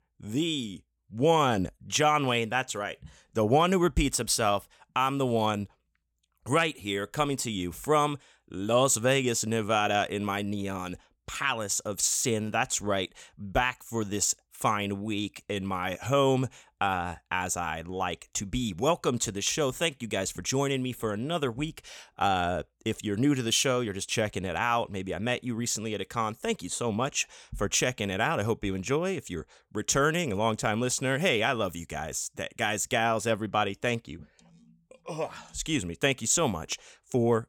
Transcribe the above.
the one john wayne that's right the one who repeats himself i'm the one right here coming to you from las vegas nevada in my neon palace of sin that's right back for this Fine week in my home, uh, as I like to be. Welcome to the show. Thank you guys for joining me for another week. Uh, if you're new to the show, you're just checking it out. Maybe I met you recently at a con. Thank you so much for checking it out. I hope you enjoy. If you're returning, a long time listener, hey, I love you guys. That guys, gals, everybody, thank you. Oh, excuse me. Thank you so much for.